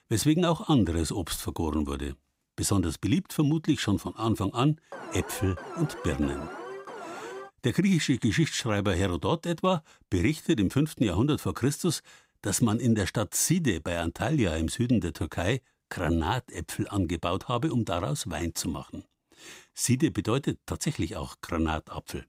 weswegen auch anderes Obst vergoren wurde. Besonders beliebt vermutlich schon von Anfang an Äpfel und Birnen. Der griechische Geschichtsschreiber Herodot etwa berichtet im 5. Jahrhundert vor Christus, dass man in der Stadt Side bei Antalya im Süden der Türkei Granatäpfel angebaut habe, um daraus Wein zu machen. Side bedeutet tatsächlich auch Granatapfel.